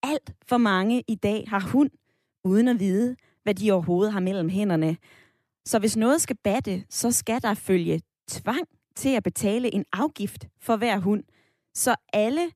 Alt for mange i dag har hund, uden at vide, hvad de overhovedet har mellem hænderne. Så hvis noget skal batte, så skal der følge tvang til at betale en afgift for hver hund. Så alle